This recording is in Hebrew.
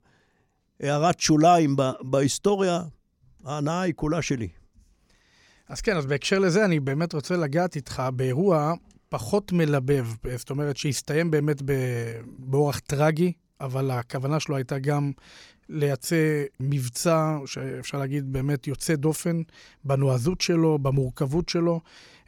הערת שוליים בהיסטוריה, ההנאה היא כולה שלי. אז כן, אז בהקשר לזה, אני באמת רוצה לגעת איתך באירוע פחות מלבב, זאת אומרת שהסתיים באמת באורח טרגי, אבל הכוונה שלו הייתה גם לייצא מבצע, שאפשר להגיד באמת יוצא דופן, בנועזות שלו, במורכבות שלו.